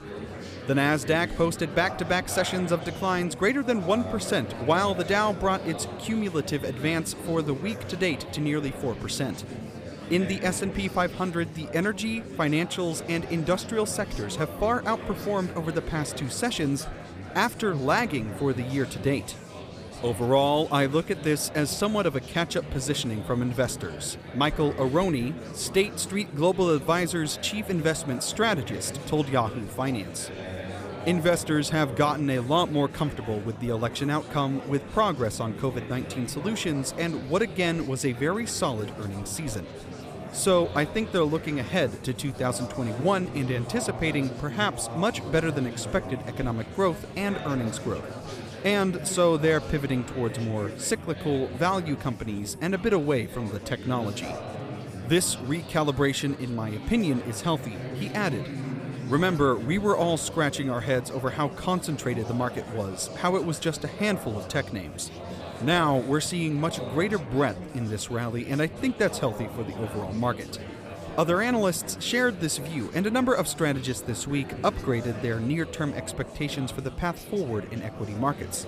The NASDAQ posted back to back sessions of declines greater than 1%, while the Dow brought its cumulative advance for the week to date to nearly 4%. In the S&P 500, the energy, financials, and industrial sectors have far outperformed over the past two sessions, after lagging for the year to date. Overall, I look at this as somewhat of a catch-up positioning from investors, Michael Aroni, State Street Global Advisor's Chief Investment Strategist, told Yahoo Finance. Investors have gotten a lot more comfortable with the election outcome, with progress on COVID-19 solutions, and what again was a very solid earnings season. So, I think they're looking ahead to 2021 and anticipating, perhaps, much better than expected economic growth and earnings growth. And so they're pivoting towards more cyclical value companies and a bit away from the technology. This recalibration, in my opinion, is healthy, he added. Remember, we were all scratching our heads over how concentrated the market was, how it was just a handful of tech names now we're seeing much greater breadth in this rally and i think that's healthy for the overall market other analysts shared this view and a number of strategists this week upgraded their near-term expectations for the path forward in equity markets